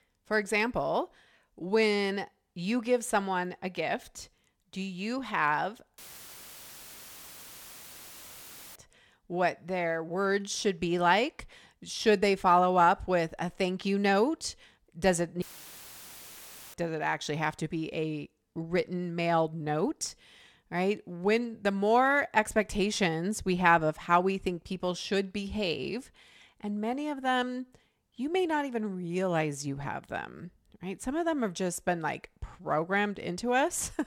For example, when you give someone a gift, do you have What their words should be like? Should they follow up with a thank you note? Does it need does it actually have to be a written mailed note? right when the more expectations we have of how we think people should behave and many of them you may not even realize you have them right some of them have just been like programmed into us